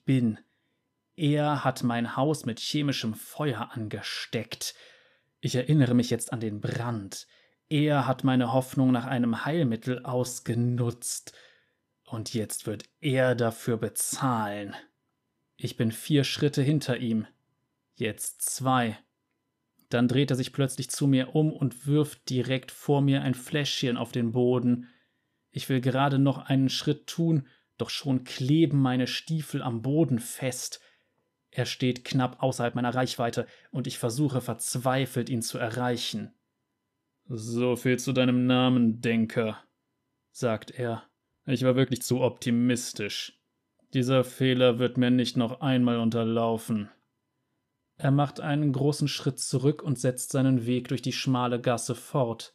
bin. Er hat mein Haus mit chemischem Feuer angesteckt. Ich erinnere mich jetzt an den Brand. Er hat meine Hoffnung nach einem Heilmittel ausgenutzt. Und jetzt wird er dafür bezahlen. Ich bin vier Schritte hinter ihm. Jetzt zwei. Dann dreht er sich plötzlich zu mir um und wirft direkt vor mir ein Fläschchen auf den Boden. Ich will gerade noch einen Schritt tun, doch schon kleben meine Stiefel am Boden fest. Er steht knapp außerhalb meiner Reichweite und ich versuche verzweifelt ihn zu erreichen. So viel zu deinem Namen, Denker, sagt er. Ich war wirklich zu optimistisch. Dieser Fehler wird mir nicht noch einmal unterlaufen. Er macht einen großen Schritt zurück und setzt seinen Weg durch die schmale Gasse fort.